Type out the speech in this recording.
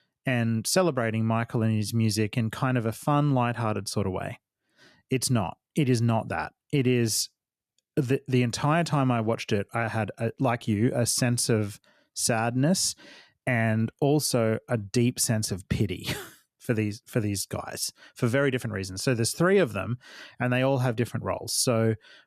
and celebrating Michael and his music in kind of a fun, lighthearted sort of way. It's not. It is not that. It is the, the entire time I watched it, I had, a, like you, a sense of sadness and also a deep sense of pity for these for these guys for very different reasons. So there's 3 of them and they all have different roles. So